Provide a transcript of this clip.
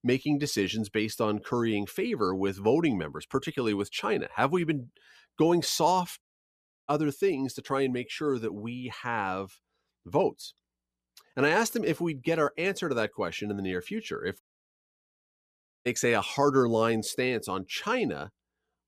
making decisions based on currying favor with voting members, particularly with china. have we been going soft other things to try and make sure that we have votes? And I asked him if we'd get our answer to that question in the near future. If take, say, a harder line stance on China,